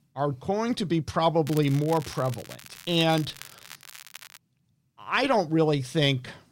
are going to be probably more prevalent. And I don't really think.